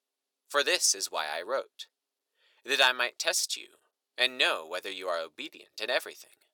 For this is why I wrote, that I might test you and know whether you are obedient in everything.